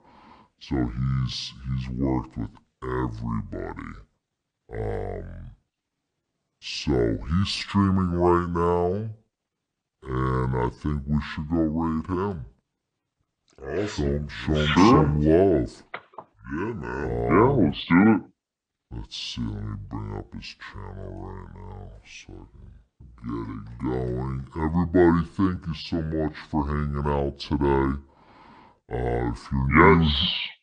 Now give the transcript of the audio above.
So he's he's worked with everybody. Um so he's streaming right now, and I think we should go rate him. Awesome. Show, him, show sure. him some love. Yeah, man. Um, yeah, let's do it. Let's see. Let me bring up his channel right now. So I can get it going. Everybody, thank you so much for hanging out today. Uh if you're yes.